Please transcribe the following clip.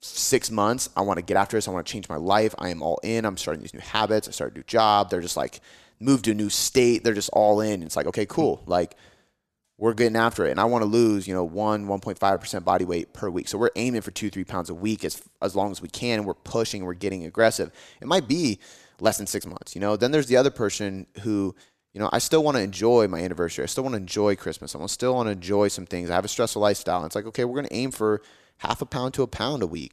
six months. I want to get after this. I want to change my life. I am all in. I'm starting these new habits. I start a new job. They're just like, Moved to a new state, they're just all in. It's like, okay, cool. Like, we're getting after it, and I want to lose, you know, one, one point five percent body weight per week. So we're aiming for two, three pounds a week as as long as we can, and we're pushing, we're getting aggressive. It might be less than six months, you know. Then there's the other person who, you know, I still want to enjoy my anniversary, I still want to enjoy Christmas, I still want to enjoy some things. I have a stressful lifestyle. And it's like, okay, we're gonna aim for half a pound to a pound a